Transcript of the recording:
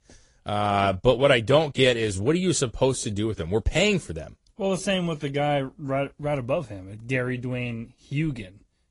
uh, but what I don't get is what are you supposed to do with them? We're paying for them. Well, the same with the guy right, right above him, Gary Dwayne Hugan,